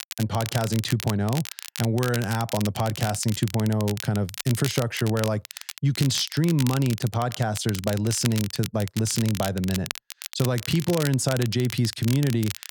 and Podcasting 2.0. And we're an app on the podcasting 2.0 kind of infrastructure where like you can stream money to podcasters by listening to like listening by the minute. So like people are inside of JP's community,